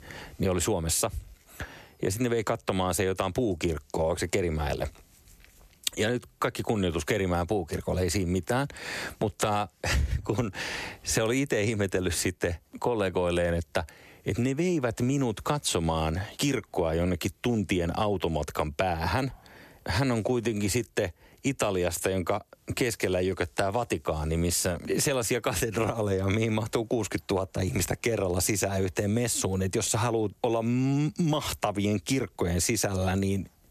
niin oli Suomessa – ja sitten ne vei katsomaan se jotain puukirkkoa, oliko se Kerimäelle. Ja nyt kaikki kunnioitus kerimään puukirkolle, ei siinä mitään. Mutta kun se oli itse ihmetellyt sitten kollegoilleen, että, että ne veivät minut katsomaan kirkkoa jonnekin tuntien automatkan päähän, hän on kuitenkin sitten Italiasta, jonka keskellä tämä Vatikaani, missä sellaisia katedraaleja, mihin mahtuu 60 000 ihmistä kerralla sisään yhteen messuun. Että jos sä haluat olla mahtavien kirkkojen sisällä, niin